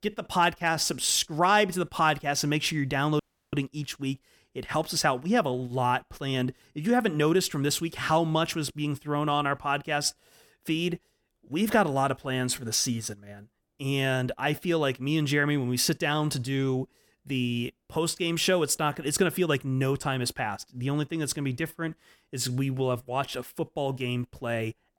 Get the podcast. Subscribe to the podcast and make sure you're downloading each week it helps us out we have a lot planned if you haven't noticed from this week how much was being thrown on our podcast feed we've got a lot of plans for the season man and i feel like me and jeremy when we sit down to do the post game show it's not gonna, it's going to feel like no time has passed the only thing that's going to be different is we will have watched a football game play